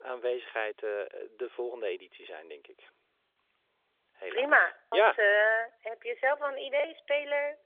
uh, aanwezigheid uh, de volgende editie zijn, denk ik. Helaas. Prima. Als, ja. uh, heb je zelf al een idee, speler?